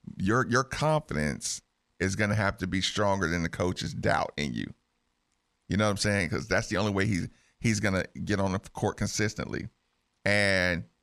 your, your confidence is gonna have to be stronger than the coach's doubt in you. You know what I'm saying? Cause that's the only way he's he's gonna get on the court consistently. And